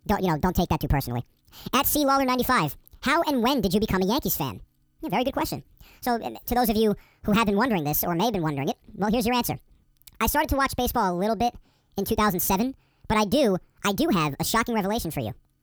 don't you know? Don't take that too personally. At C Lawler ninety five, how and when did you become a Yankees fan? Yeah, very good question. So, to those of you who have been wondering this or may have been wondering it, well, here's your answer. I started to watch baseball a little bit in two thousand seven, but I do. I do have a shocking revelation for you.